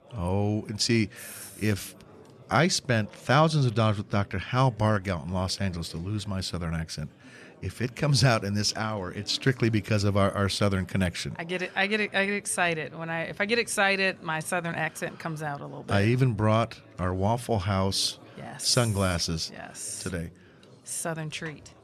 oh and see if I spent thousands of dollars with Dr. Hal Bargelt in Los Angeles to lose my southern accent if it comes out in this hour it's strictly because of our, our southern connection I get it I get it, I get excited when I if I get excited my southern accent comes out a little bit I even brought our waffle house yes. sunglasses yes today Southern treat.